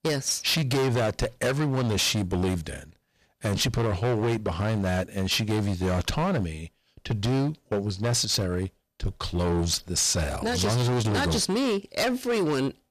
Yes, she gave that to everyone that she believed in, and she put her whole weight behind that. And she gave you the autonomy to do what was necessary to close the sale, not as just, long as it was legal. Not just me, everyone